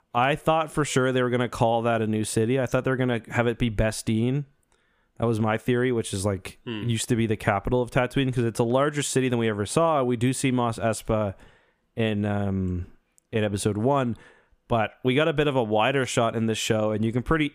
I thought for sure they were going to call that a new city. I thought they were going to have it be Bestine. That was my theory, which is like hmm. used to be the capital of Tatooine because it's a larger city than we ever saw. We do see Mos Espa in um, in episode one, but we got a bit of a wider shot in this show, and you can pretty